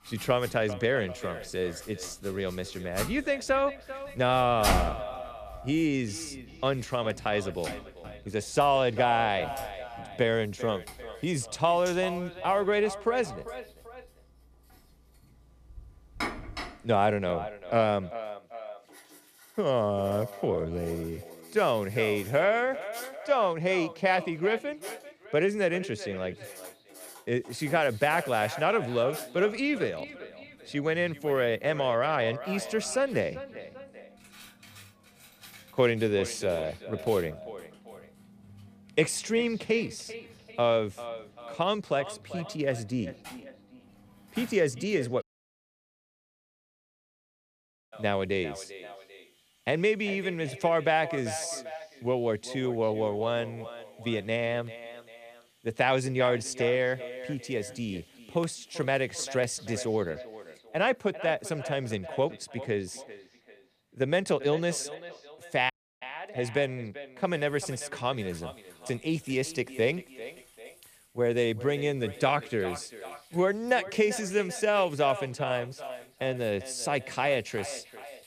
she traumatized Baron Trump, says it's the real Mr. Mad. You think so? Nah, he's untraumatizable. He's a solid guy, Baron Trump. He's taller than our greatest president. No, I don't know. Aw, um, oh, poor lady. Don't hate her. Don't hate Kathy Griffin. But isn't that interesting? Like, it, she got a backlash, not of love, but of evil. She went in for an MRI on Easter Sunday, according to this uh, reporting. Extreme case of complex PTSD. PTSD is what nowadays. And maybe even as far back as World War II, World War I, Vietnam, the thousand yard stare, PTSD, post traumatic stress disorder. And I put that sometimes in quotes because the mental illness fad has been coming ever since communism. It's an atheistic thing where they bring in the doctors. Who are nutcases themselves, oftentimes, and the psychiatrists